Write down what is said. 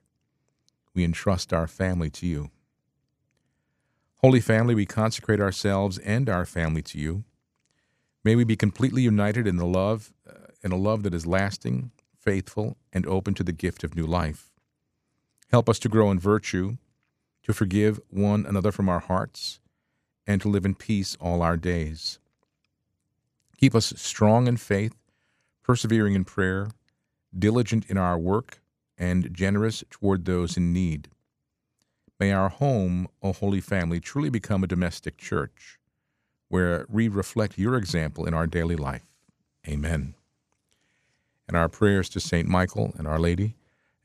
We entrust our family to you. Holy Family, we consecrate ourselves and our family to you. May we be completely united in the love uh, in a love that is lasting. Faithful and open to the gift of new life. Help us to grow in virtue, to forgive one another from our hearts, and to live in peace all our days. Keep us strong in faith, persevering in prayer, diligent in our work, and generous toward those in need. May our home, O Holy Family, truly become a domestic church where we reflect your example in our daily life. Amen. And our prayers to Saint Michael and Our Lady,